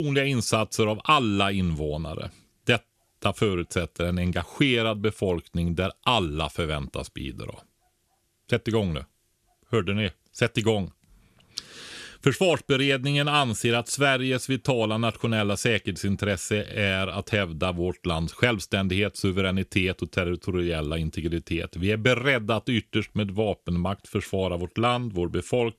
insatser av alla invånare. Detta förutsätter en engagerad befolkning där alla förväntas bidra. Sätt igång nu! Hörde ni? Sätt igång! Försvarsberedningen anser att Sveriges vitala nationella säkerhetsintresse är att hävda vårt lands självständighet, suveränitet och territoriella integritet. Vi är beredda att ytterst med vapenmakt försvara vårt land, vår